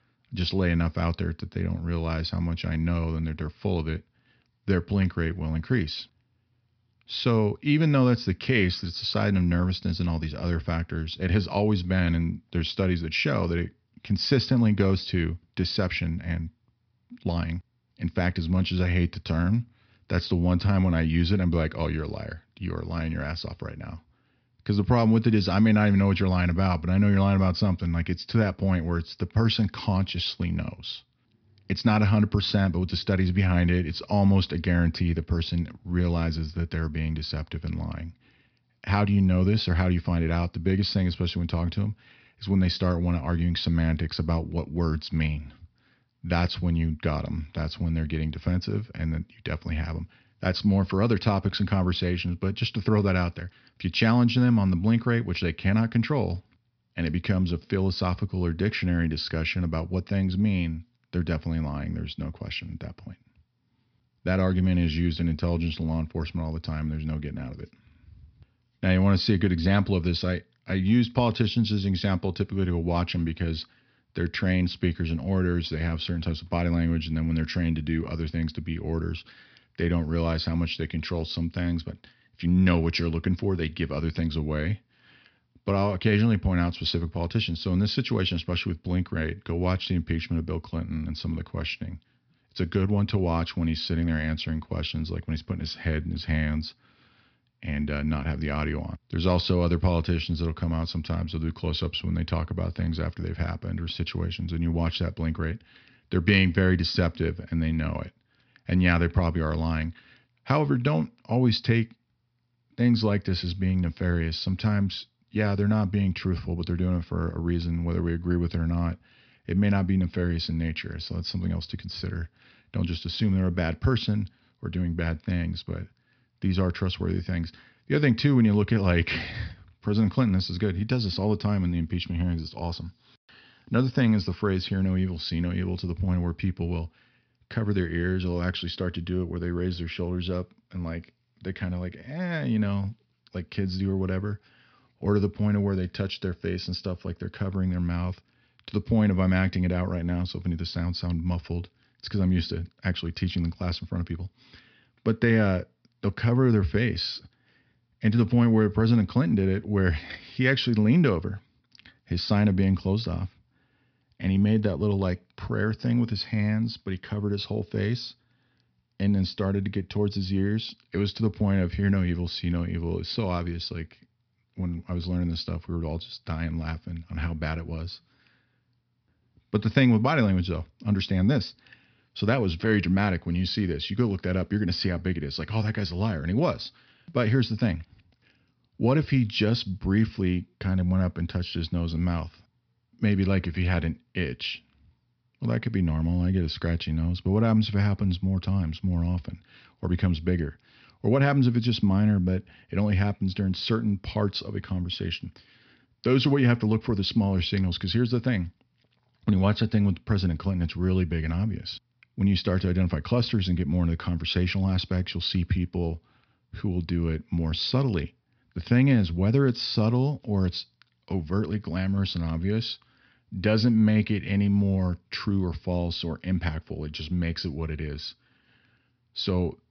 just lay enough out there that they don't realize how much I know, then they're, they're full of it, their blink rate will increase. So, even though that's the case, it's a sign of nervousness and all these other factors. It has always been, and there's studies that show that it consistently goes to deception and lying. In fact, as much as I hate the term, that's the one time when I use it and be like, oh, you're a liar you're lying your ass off right now. Cuz the problem with it is I may not even know what you're lying about, but I know you're lying about something like it's to that point where it's the person consciously knows. It's not 100% but with the studies behind it, it's almost a guarantee the person realizes that they're being deceptive and lying. How do you know this or how do you find it out? The biggest thing especially when talking to them is when they start wanting arguing semantics about what words mean. That's when you got them. That's when they're getting defensive and then you definitely have them. That's more for other topics and conversations, but just to throw that out there, if you challenge them on the blink rate, which they cannot control, and it becomes a philosophical or dictionary discussion about what things mean, they're definitely lying. There's no question at that point. That argument is used in intelligence and law enforcement all the time. And there's no getting out of it. Now you want to see a good example of this. I, I use politicians as an example typically to go watch them because they're trained speakers and orators, they have certain types of body language, and then when they're trained to do other things to be orders. They don't realize how much they control some things, but if you know what you're looking for, they give other things away. But I'll occasionally point out specific politicians. So, in this situation, especially with Blink Rate, go watch the impeachment of Bill Clinton and some of the questioning. It's a good one to watch when he's sitting there answering questions, like when he's putting his head in his hands and uh, not have the audio on. There's also other politicians that'll come out sometimes. They'll do close ups when they talk about things after they've happened or situations. And you watch that Blink Rate, they're being very deceptive and they know it. And yeah, they probably are lying. However, don't always take things like this as being nefarious. Sometimes, yeah, they're not being truthful, but they're doing it for a reason, whether we agree with it or not. It may not be nefarious in nature. So that's something else to consider. Don't just assume they're a bad person or doing bad things, but these are trustworthy things. The other thing, too, when you look at like President Clinton, this is good. He does this all the time in the impeachment hearings. It's awesome. Another thing is the phrase, hear no evil, see no evil, to the point where people will cover their ears, or they'll actually start to do it where they raise their shoulders up and like they kind of like, eh, you know, like kids do or whatever. Or to the point of where they touch their face and stuff, like they're covering their mouth, to the point of I'm acting it out right now. So if any of the sounds sound muffled, it's because I'm used to actually teaching the class in front of people. But they uh they'll cover their face. And to the point where President Clinton did it where he actually leaned over his sign of being closed off. And he made that little like prayer thing with his hands, but he covered his whole face and then started to get towards his ears. It was to the point of hear no evil, see no evil. It's so obvious. Like when I was learning this stuff, we were all just dying laughing on how bad it was. But the thing with body language, though, understand this. So that was very dramatic when you see this. You go look that up, you're going to see how big it is. Like, oh, that guy's a liar. And he was. But here's the thing what if he just briefly kind of went up and touched his nose and mouth? Maybe, like, if he had an itch. Well, that could be normal. I get a scratchy nose. But what happens if it happens more times, more often, or becomes bigger? Or what happens if it's just minor, but it only happens during certain parts of a conversation? Those are what you have to look for the smaller signals. Because here's the thing when you watch that thing with President Clinton, it's really big and obvious. When you start to identify clusters and get more into the conversational aspects, you'll see people who will do it more subtly. The thing is, whether it's subtle or it's Overtly glamorous and obvious doesn't make it any more true or false or impactful, it just makes it what it is. So,